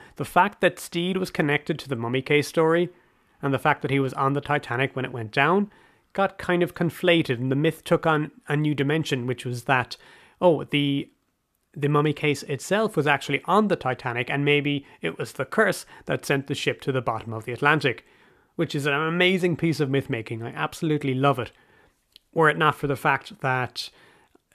the fact that steed was connected to the mummy case story and the fact that he was on the titanic when it went down got kind of conflated and the myth took on a new dimension which was that oh the the mummy case itself was actually on the Titanic and maybe it was the curse that sent the ship to the bottom of the Atlantic, which is an amazing piece of myth-making. I absolutely love it. Were it not for the fact that